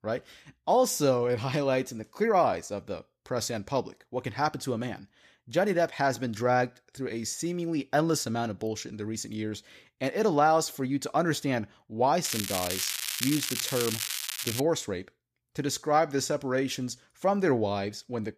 right? Also, it highlights in the clear eyes of the Press and public. What can happen to a man? Johnny Depp has been dragged through a seemingly endless amount of bullshit in the recent years, and it allows for you to understand why some guys use the term divorce rape to describe the separations from their wives when the